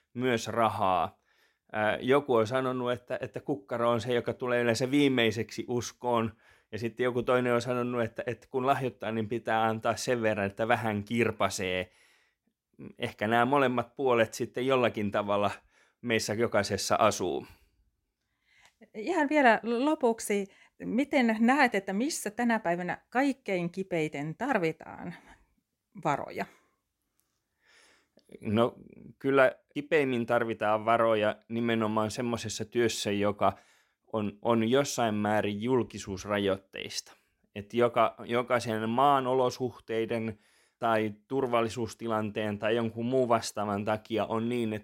myös rahaa. Joku on sanonut, että kukkaro on se, joka tulee yleensä viimeiseksi uskoon. Ja sitten joku toinen on sanonut, että kun lahjoittaa, niin pitää antaa sen verran, että vähän kirpasee. Ehkä nämä molemmat puolet sitten jollakin tavalla meissä jokaisessa asuu. Ihan vielä lopuksi. Miten näet, että missä tänä päivänä kaikkein kipeiten tarvitaan varoja? No kyllä, kipeimmin tarvitaan varoja nimenomaan sellaisessa työssä, joka. On, on jossain määrin julkisuusrajoitteista, että joka, jokaisen maan olosuhteiden tai turvallisuustilanteen tai jonkun muun vastaavan takia on niin,